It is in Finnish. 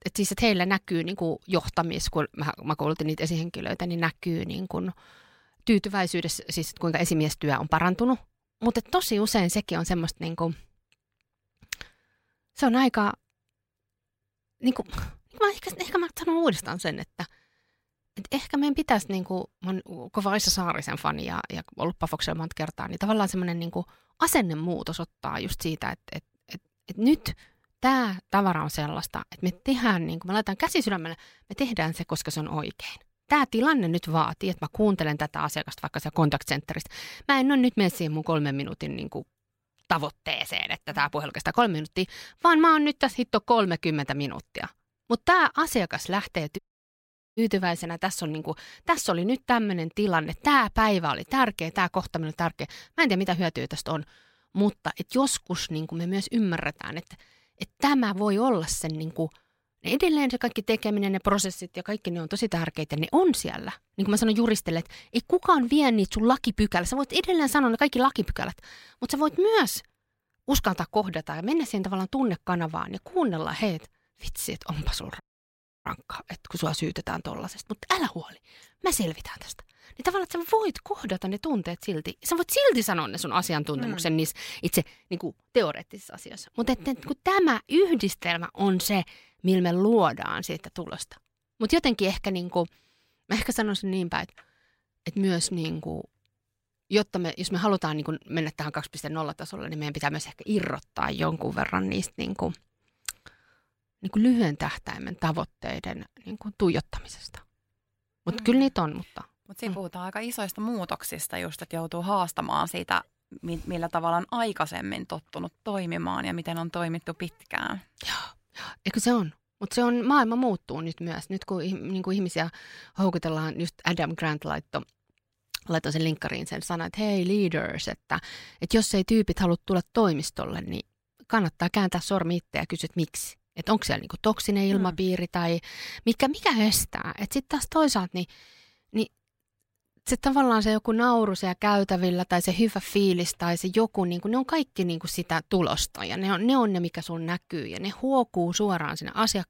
että siis, heillä näkyy niinku johtamis, kun mä, mä, koulutin niitä esihenkilöitä, niin näkyy niin kuin tyytyväisyydessä, siis että kuinka esimiestyö on parantunut. Mutta tosi usein sekin on semmoista, niin kuin, se on aika... niinku, Ehkä, ehkä mä sanon uudestaan sen, että, et ehkä meidän pitäisi, kun niinku, kova Kovaisa Saarisen fani ja ollut Pafoksella monta kertaa, niin tavallaan sellainen niinku, asennemuutos ottaa just siitä, että et, et, et nyt tämä tavara on sellaista, että me tehdään, kun niinku, me laitetaan käsi me tehdään se, koska se on oikein. Tämä tilanne nyt vaatii, että mä kuuntelen tätä asiakasta, vaikka se on Mä en ole nyt mene siihen mun kolmen minuutin niinku, tavoitteeseen, että tämä kestää kolme minuuttia, vaan mä oon nyt tässä hitto kolmekymmentä minuuttia. Mutta tämä asiakas lähtee tyytyväisenä, tässä, on niinku, tässä oli nyt tämmöinen tilanne, tämä päivä oli tärkeä, tämä kohta oli tärkeä. Mä en tiedä, mitä hyötyä tästä on, mutta että joskus niinku, me myös ymmärretään, että, että tämä voi olla se, niinku, edelleen se kaikki tekeminen, ne prosessit ja kaikki ne on tosi tärkeitä, ne on siellä. Niin kuin mä sanon juristille, että ei kukaan vie niitä sun lakipykälä. Sä voit edelleen sanoa ne kaikki lakipykälät, mutta sä voit myös uskaltaa kohdata ja mennä siihen tavallaan tunnekanavaan ja kuunnella heitä vitsi, että onpa sun rankka, että kun sua syytetään tuollaisesta. mutta älä huoli, mä selvitän tästä. Niin tavallaan, että sä voit kohdata ne tunteet silti, ja sä voit silti sanoa ne sun asiantuntemuksen mm. niissä, itse niin kuin teoreettisissa asioissa. Mutta että, tämä yhdistelmä on se, millä me luodaan siitä tulosta. Mutta jotenkin ehkä niin kuin, ehkä sanoisin niin päin, että, että myös niin kuin, Jotta me, jos me halutaan niin mennä tähän 2.0-tasolle, niin meidän pitää myös ehkä irrottaa jonkun verran niistä niin kuin, niin kuin lyhyen tähtäimen tavoitteiden niin kuin tuijottamisesta. Mutta mm. kyllä niitä on. Mutta Mut siinä mm. puhutaan aika isoista muutoksista, just, että joutuu haastamaan siitä, millä tavalla on aikaisemmin tottunut toimimaan ja miten on toimittu pitkään. Ja, eikö se on? Mutta se on, maailma muuttuu nyt myös. Nyt kun, niin kun ihmisiä houkutellaan, just Adam Grant laittoi laitto sen linkkariin sen sanan, että hei leaders, että, että jos ei tyypit halua tulla toimistolle, niin kannattaa kääntää sormi itse ja kysyä, että miksi. Että onko siellä niinku toksinen ilmapiiri mm. tai mikä, mikä estää. Että sitten taas toisaalta, niin, niin se tavallaan se joku nauru ja käytävillä tai se hyvä fiilis tai se joku, niinku, ne on kaikki niinku sitä tulosta. Ja ne on, ne on ne, mikä sun näkyy ja ne huokuu suoraan sinne